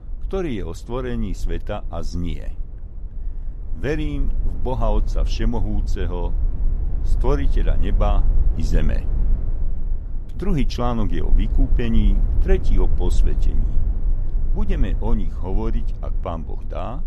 ktorý je o stvorení sveta a znie. Verím v Boha Otca Všemohúceho, stvoriteľa neba i zeme. Druhý článok je o vykúpení, tretí o posvetení. Budeme o nich hovoriť, ak pán Boh dá,